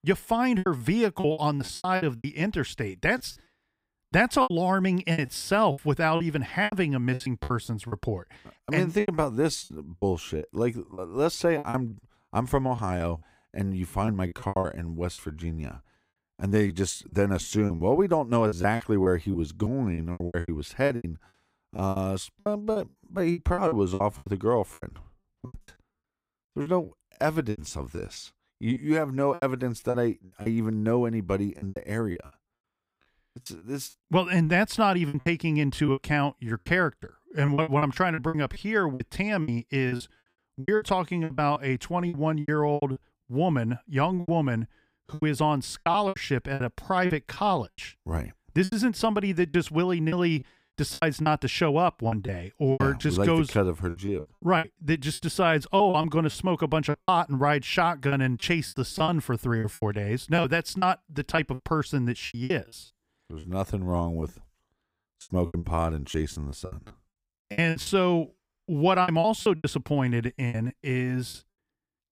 You find her vehicle on the side of the interstate. That's that's alarming in itself without even having a missing persons report. I and- mean, think about this bullshit. Like let's say I'm I'm from Ohio and you find my car in West Virginia and they just then assume, well we don't know exactly where he was going or where he was heading, uh but but he probably was off with a girlfriend. What? There's no evidence of this. You you have no evidence that I, I even know anybody in the area. It's this Well, and that's not even taking into account your character. And what, what I'm trying to bring up here with Tammy is we are talking about a twenty one year old woman, young woman, who is on scholarship at a private college. Right. This isn't somebody that just willy nilly decides not to show up one day or yeah, just like goes out of her jib right that just decides oh I'm gonna smoke a bunch of pot and ride shotgun and chase the Sun for three or four days no that's not the type of person that she is there's nothing wrong with smoking pot and chasing the Sun and so what I'm also disappointed in is